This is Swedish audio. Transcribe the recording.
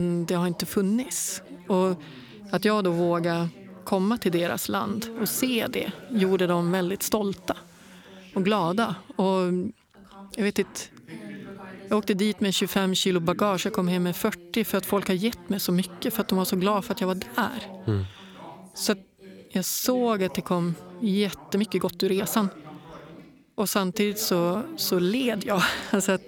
det har inte funnits. Och Att jag då vågade komma till deras land och se det gjorde dem väldigt stolta och glada. och jag vet inte... Jag åkte dit med 25 kilo bagage, jag kom hem med 40 för att folk har gett mig så mycket, för att de var så glada för att jag var där. Mm. Så jag såg att det kom jättemycket gott ur resan. Och samtidigt så, så led jag. Alltså